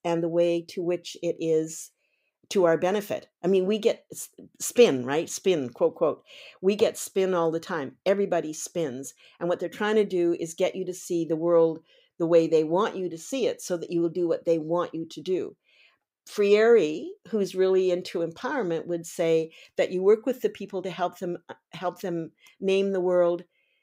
and the way to which it is to our benefit. I mean, we get spin, right? Spin, quote, quote. We get spin all the time. Everybody spins, and what they're trying to do is get you to see the world the way they want you to see it so that you will do what they want you to do. Freire, who's really into empowerment, would say that you work with the people to help them help them name the world